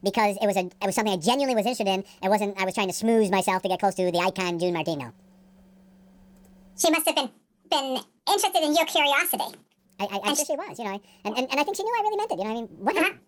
because it was a it was something I genuinely was interested in. It wasn't. I was trying to smooze myself to get close to the icon June Martino. She must have been been interested in your curiosity. I, I, I'm and sure she, she was. You know, I, and, yeah. and and and I think she knew I really meant it. You know, I mean, what, uh-huh.